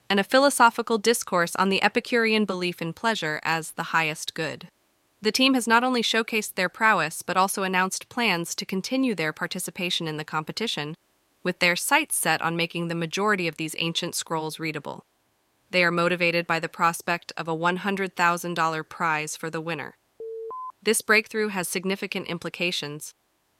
and a philosophical discourse on the Epicurean belief in pleasure as the highest good. The team has not only showcased their prowess but also announced plans to continue their participation in the competition, with their sights set on making the majority of these ancient scrolls readable. They are motivated by the prospect of a $100,000 prize for the winner. This breakthrough has significant implications,